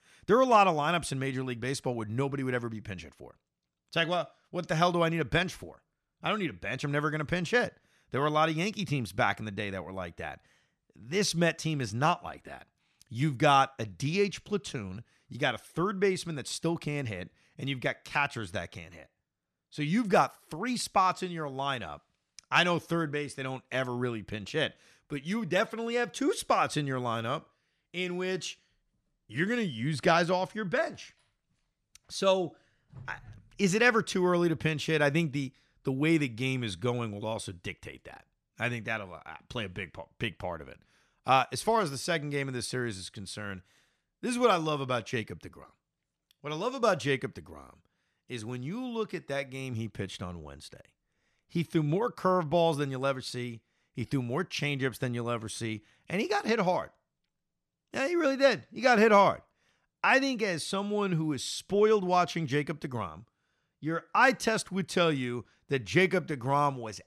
There are a lot of lineups in Major League Baseball where nobody would ever be pinch hit for. It's like, well, what the hell do I need a bench for? I don't need a bench. I'm never going to pinch hit. There were a lot of Yankee teams back in the day that were like that. This Met team is not like that. You've got a DH platoon. You got a third baseman that still can't hit, and you've got catchers that can't hit. So you've got three spots in your lineup. I know third base they don't ever really pinch hit, but you definitely have two spots in your lineup in which you're going to use guys off your bench. So, is it ever too early to pinch hit? I think the the way the game is going will also dictate that. I think that'll play a big part, big part of it. Uh, as far as the second game of this series is concerned, this is what I love about Jacob Degrom. What I love about Jacob Degrom. Is when you look at that game he pitched on Wednesday, he threw more curveballs than you'll ever see. He threw more changeups than you'll ever see. And he got hit hard. Yeah, he really did. He got hit hard. I think, as someone who is spoiled watching Jacob DeGrom, your eye test would tell you that Jacob DeGrom was